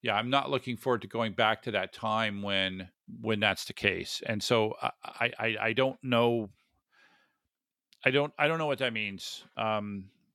yeah i'm not looking forward to going back to that time when when that's the case and so i i i don't know i don't i don't know what that means um